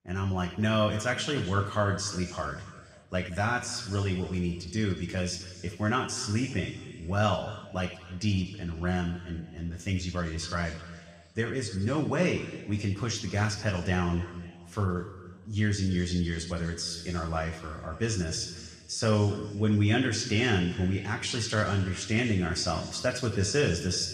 and i'm like no it's actually work hard sleep hard like that's really what we need to do because if we're not sleeping well like deep and rem and and the things you've already described there is no way we can push the gas pedal down for years and years and years whether it's in our life or our business so when we understand when we actually start understanding ourselves that's what this is this